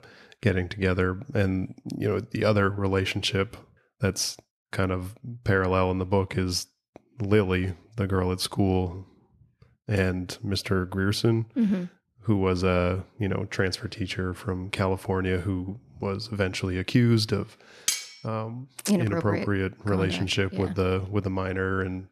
getting together. And you know, the other relationship that's kind of parallel in the book is. Lily, the girl at school, and Mr. Grierson, mm-hmm. who was a you know transfer teacher from California who was eventually accused of um, inappropriate, inappropriate relationship yeah. with the with the minor and